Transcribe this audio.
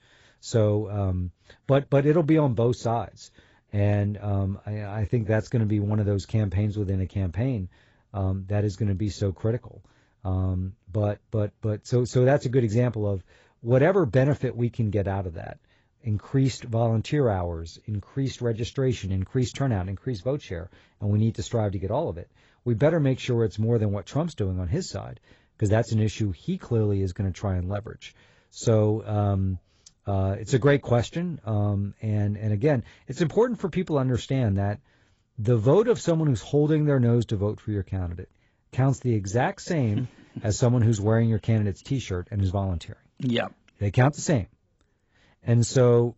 So um, but but it'll be on both sides. And um, I think that's going to be one of those campaigns within a campaign um, that is going to be so critical. Um, but but but so so that's a good example of whatever benefit we can get out of that: increased volunteer hours, increased registration, increased turnout, increased vote share. And we need to strive to get all of it. We better make sure it's more than what Trump's doing on his side, because that's an issue he clearly is going to try and leverage. So. Um, uh, it's a great question. Um, and, and again, it's important for people to understand that the vote of someone who's holding their nose to vote for your candidate counts the exact same as someone who's wearing your candidate's t shirt and is volunteering. Yeah. They count the same. And so